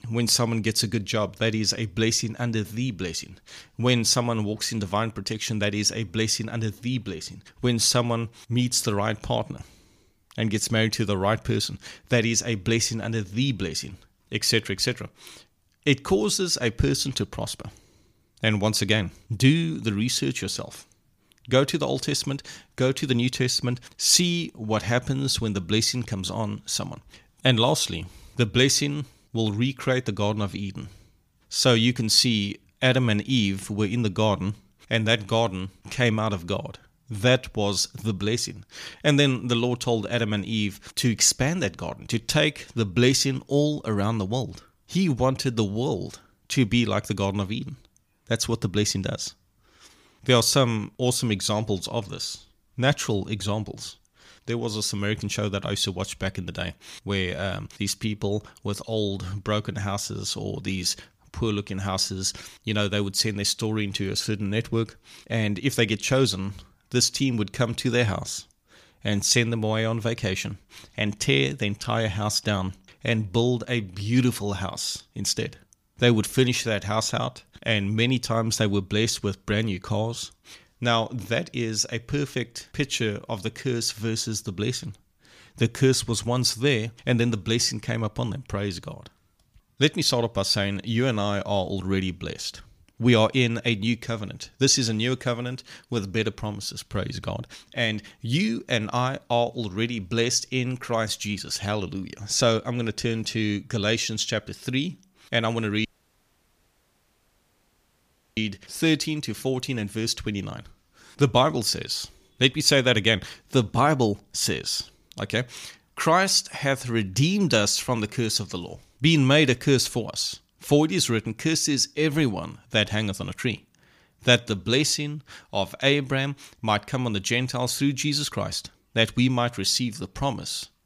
When someone gets a good job, that is a blessing under the blessing. When someone walks in divine protection, that is a blessing under the blessing. When someone meets the right partner and gets married to the right person, that is a blessing under the blessing, etc., etc. It causes a person to prosper. And once again, do the research yourself. Go to the Old Testament, go to the New Testament, see what happens when the blessing comes on someone. And lastly, the blessing. Will recreate the Garden of Eden. So you can see Adam and Eve were in the garden, and that garden came out of God. That was the blessing. And then the Lord told Adam and Eve to expand that garden, to take the blessing all around the world. He wanted the world to be like the Garden of Eden. That's what the blessing does. There are some awesome examples of this natural examples. There was this American show that I used to watch back in the day where um, these people with old broken houses or these poor looking houses, you know, they would send their story into a certain network. And if they get chosen, this team would come to their house and send them away on vacation and tear the entire house down and build a beautiful house instead. They would finish that house out, and many times they were blessed with brand new cars. Now that is a perfect picture of the curse versus the blessing. The curse was once there and then the blessing came upon them. Praise God. Let me start off by saying you and I are already blessed. We are in a new covenant. This is a new covenant with better promises. Praise God. And you and I are already blessed in Christ Jesus. Hallelujah. So I'm going to turn to Galatians chapter 3 and I'm going to read 13 to 14 and verse 29. The Bible says, let me say that again. The Bible says, okay, Christ hath redeemed us from the curse of the law, being made a curse for us. For it is written, Curses everyone that hangeth on a tree, that the blessing of Abraham might come on the Gentiles through Jesus Christ, that we might receive the promise